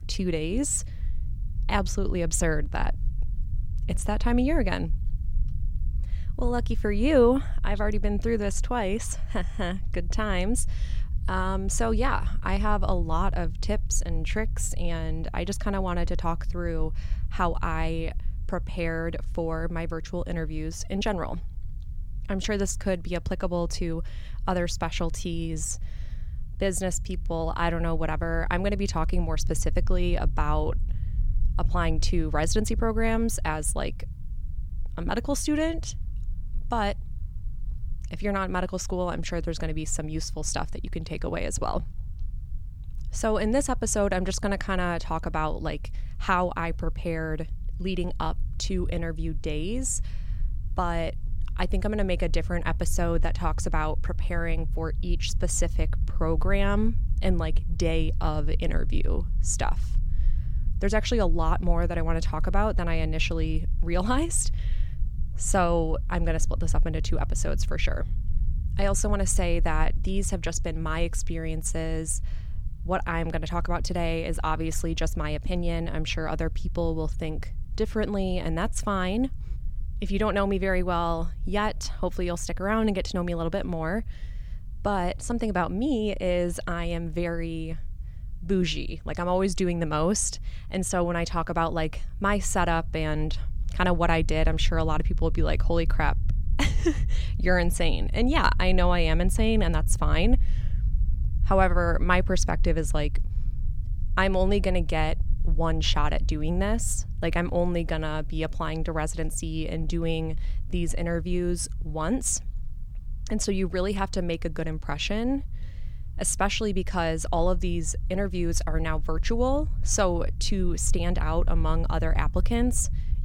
two days. Absolutely absurd that it's that time of year again well lucky for you i've already been through this twice good times um, so yeah i have a lot of tips and tricks and i just kind of wanted to talk through how i prepared for my virtual interviews in general i'm sure this could be applicable to other specialties business people i don't know whatever i'm going to be talking more specifically about applying to residency programs as like a medical student But if you're not in medical school, I'm sure there's gonna be some useful stuff that you can take away as well. So, in this episode, I'm just gonna kinda talk about like how I prepared leading up to interview days. But I think I'm gonna make a different episode that talks about preparing for each specific program and like day of interview stuff. There's actually a lot more that I wanna talk about than I initially realized. So, I'm going to split this up into two episodes for sure. I also want to say that these have just been my experiences. What I'm going to talk about today is obviously just my opinion. I'm sure other people will think differently and that's fine. If you don't know me very well yet, hopefully you'll stick around and get to know me a little bit more. But something about me is I am very bougie. Like I'm always doing the most. And so when I talk about like my setup and Kind of what I did, I'm sure a lot of people would be like, holy crap, you're insane. And yeah, I know I am insane and that's fine. However, my perspective is like, I'm only going to get one shot at doing this. Like, I'm only going to be applying to residency and doing these interviews once. And so you really have to make a good impression, especially because all of these interviews are now virtual. So to stand out among other applicants,